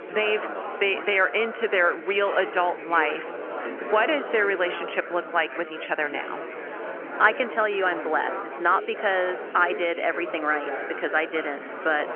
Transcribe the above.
they've they they are into their real adult life what does their relationship look like with each other now I can tell you I'm blessed it's not because I did everything right because I didn't, but